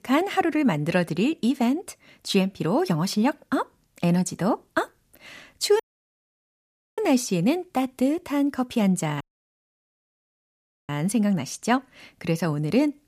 하루를 만들어드릴 이벤트, GMP로 영어 실력 u 에너지도 u 추운 날씨에는 따뜻한 커피 한잔 생각나시죠? 그래서 오늘은